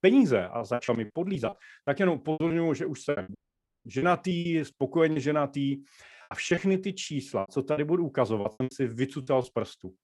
peníze a začal mi podlízat, tak jenom pozorňuji, že už jsem ženatý, spokojeně ženatý. A všechny ty čísla, co tady budu ukazovat, jsem si vycucal z prstu.